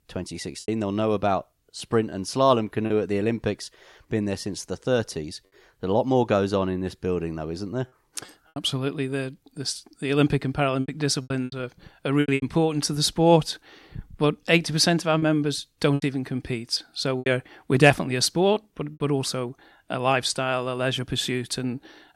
They'll know about Sprint and Slalom Canoe at the Olympics, been there since the 30s. There's a lot more goes on in this building though, isn't there? Absolutely, the, the the Olympic and Paralympic disciplines are, are really important to the sport. But eighty percent of our members don't even compete, so we are we're definitely a sport, but but also a lifestyle, a leisure pursuit. And